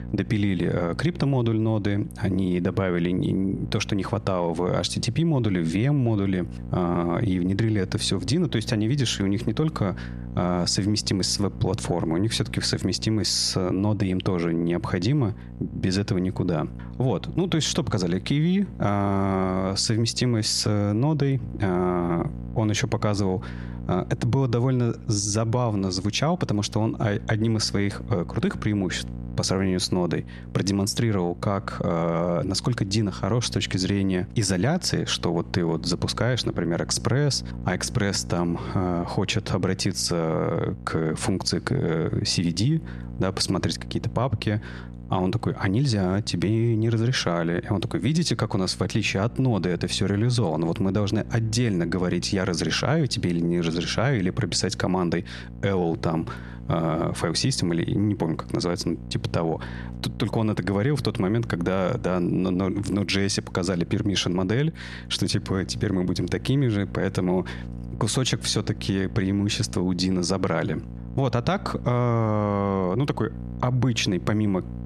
допилили криптомодуль ноды, они добавили не- то, что не хватало в HTTP-модуле, в VM-модуле и внедрили это все в Dino. То есть они, видишь, у них не только совместимость с веб-платформой. У них все-таки совместимость с нодой им тоже необходима, без этого никуда. Вот. Ну, то есть, что показали? KV, совместимость с нодой, он еще показывал, это было довольно забавно, звучало, потому что он одним из своих крутых преимуществ, по сравнению с нодой, продемонстрировал, как э, насколько Дина хорош с точки зрения изоляции, что вот ты вот запускаешь, например, экспресс, а экспресс там э, хочет обратиться к функции к э, CVD, да, посмотреть какие-то папки, а он такой, а нельзя, тебе не разрешали. И он такой, видите, как у нас в отличие от ноды это все реализовано. Вот мы должны отдельно говорить, я разрешаю тебе или не разрешаю, или прописать командой L там, Uh, file систем или не помню как называется, ну типа того. Только он это говорил в тот момент, когда да в Node.js показали Permission модель что типа теперь мы будем такими же, поэтому кусочек все-таки преимущества УДИна забрали. Вот, а так ну такой обычный помимо